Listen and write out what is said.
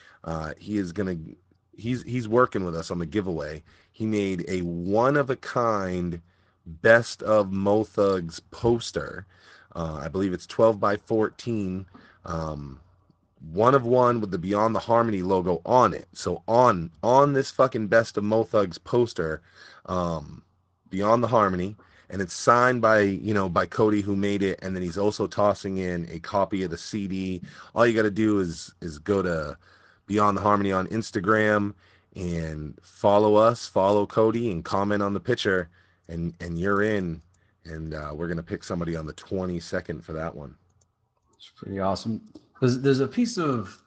Uh, he is gonna. He's he's working with us on the giveaway. He made a one of a kind best of Mothugs poster. Uh, I believe it's twelve by 14 um, One of one with the Beyond the Harmony logo on it. So on on this fucking best of Mothugs poster, um, Beyond the Harmony, and it's signed by you know by Cody who made it. And then he's also tossing in a copy of the CD. All you got to do is is go to beyond the harmony on instagram and follow us, follow cody and comment on the picture and, and you're in and uh, we're going to pick somebody on the 22nd for that one. it's pretty awesome. There's, there's a piece of